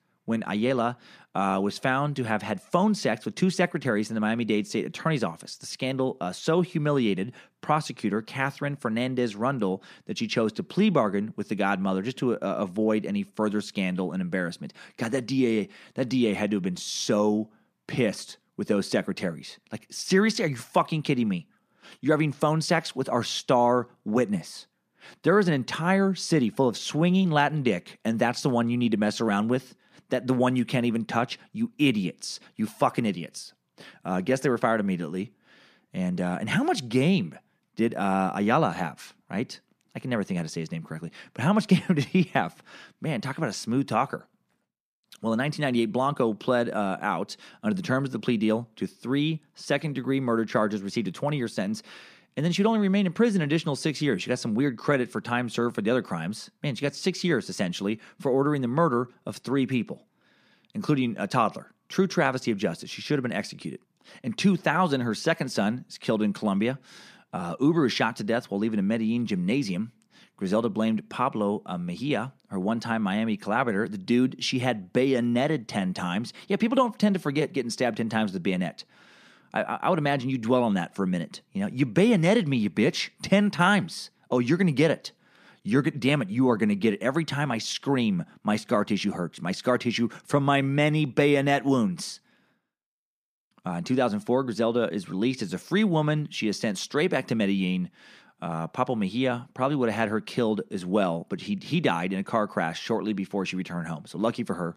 when ayala uh, was found to have had phone sex with two secretaries in the miami dade state attorney's office the scandal uh, so humiliated prosecutor catherine fernandez-rundle that she chose to plea bargain with the godmother just to uh, avoid any further scandal and embarrassment god that da that da had to have been so Pissed with those secretaries. Like seriously, are you fucking kidding me? You're having phone sex with our star witness. There is an entire city full of swinging Latin dick, and that's the one you need to mess around with. That the one you can't even touch. You idiots. You fucking idiots. Uh, guess they were fired immediately. And uh, and how much game did uh, Ayala have? Right. I can never think how to say his name correctly. But how much game did he have? Man, talk about a smooth talker. Well, in 1998, Blanco pled uh, out under the terms of the plea deal to three second degree murder charges, received a 20 year sentence, and then she'd only remain in prison an additional six years. She got some weird credit for time served for the other crimes. Man, she got six years essentially for ordering the murder of three people, including a toddler. True travesty of justice. She should have been executed. In 2000, her second son is killed in Colombia. Uh, Uber is shot to death while leaving a Medellin gymnasium. Griselda blamed Pablo uh, Mejia, her one-time Miami collaborator, the dude she had bayoneted ten times. Yeah, people don't tend to forget getting stabbed ten times with a bayonet. I, I would imagine you dwell on that for a minute. You know, you bayoneted me, you bitch, ten times. Oh, you're gonna get it. You're damn it, you are gonna get it. Every time I scream, my scar tissue hurts. My scar tissue from my many bayonet wounds. Uh, in 2004, Griselda is released as a free woman. She is sent straight back to Medellin. Uh, Pablo Mejia probably would have had her killed as well, but he he died in a car crash shortly before she returned home. So lucky for her.